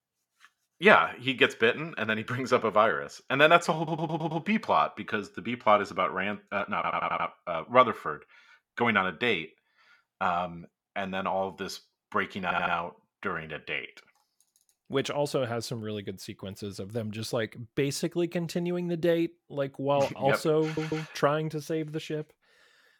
yeah, he gets bitten, and then he brings up a virus, and then that's a whole B plot because the B plot is about Rand, uh, not uh, Rutherford, going on a date, um, and then all of this breaking out during a date. Which also has some really good sequences of them just like basically continuing the date, like while yep. also trying to save the ship.